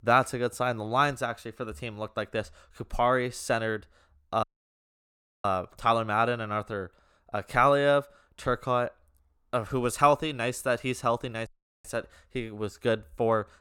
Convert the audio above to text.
that's a good sign. The lines actually for the team looked like this. Kupari centered uh, Tyler Madden and Arthur uh, Kaliev. Turcott, uh, who was healthy, nice that he's healthy. Nice that he was good for